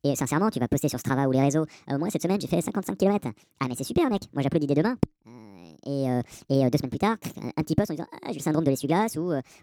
et sincèrement tu vas poster sur Strava ou les réseaux au euh, moins cette semaine j'ai fait 55 km ah mais c'est super mec moi j'applaudis dès demain euh, et, euh, et deux semaines plus tard, un petit poste en disant ah, « j'ai le syndrome de l'essuie-glace » ou